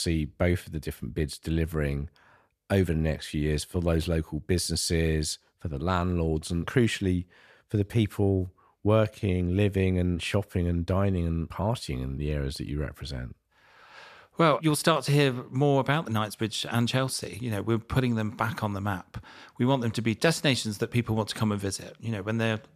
see both of the different bids delivering over the next few years for those local businesses, for the landlords, and crucially for the people working, living, and shopping and dining and partying in the areas that you represent? well, you'll start to hear more about the knightsbridge and chelsea. you know, we're putting them back on the map. we want them to be destinations that people want to come and visit. you know, when they're